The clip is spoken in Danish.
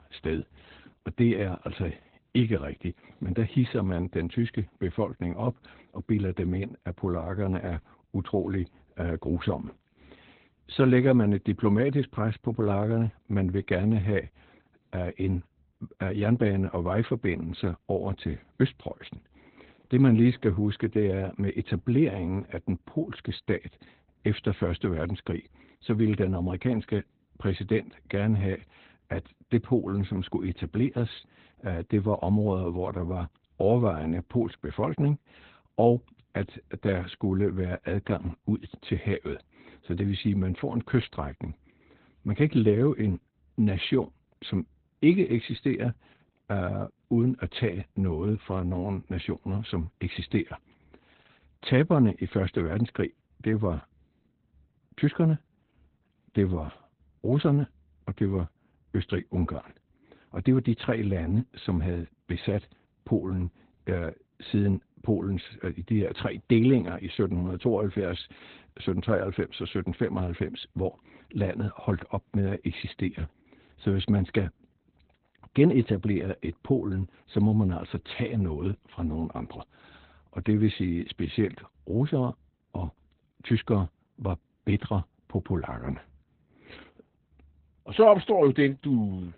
sted. Og det er altså ikke rigtigt. Men der hisser man den tyske befolkning op og bilder dem ind, at polakkerne er utrolig uh, grusomme. Så lægger man et diplomatisk pres på polakkerne. Man vil gerne have uh, en jernbane og vejforbindelse over til Østprøjsen. Det man lige skal huske, det er med etableringen af den polske stat efter Første Verdenskrig, så ville den amerikanske præsident gerne have, at det Polen, som skulle etableres, det var områder, hvor der var overvejende polsk befolkning, og at der skulle være adgang ud til havet. Så det vil sige, at man får en kyststrækning. Man kan ikke lave en nation, som ikke eksistere uh, uden at tage noget fra nogle nationer, som eksisterer. Taberne i 1. verdenskrig, det var tyskerne, det var russerne, og det var Østrig-Ungarn. Og det var de tre lande, som havde besat Polen uh, siden Polens, i uh, de her tre delinger i 1772, 1793 og 1795, hvor landet holdt op med at eksistere. Så hvis man skal genetablere et Polen, så må man altså tage noget fra nogen andre. Og det vil sige specielt russere og tyskere var bedre på Og så opstår jo det, du